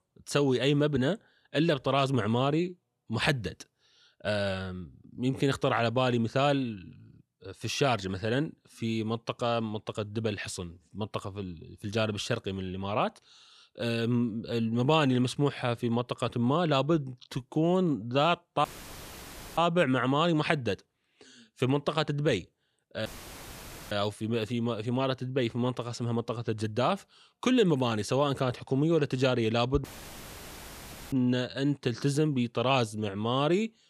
تسوي اي مبنى الا بطراز معماري محدد. يمكن يخطر على بالي مثال في الشارجه مثلا في منطقه منطقه دبل الحصن في منطقه في الجانب الشرقي من الامارات المباني المسموحة في منطقه ما لابد تكون ذات طابع معماري محدد في منطقه دبي او في في دبي في منطقه اسمها منطقه الجداف كل المباني سواء كانت حكوميه ولا تجاريه لابد ان تلتزم بطراز معماري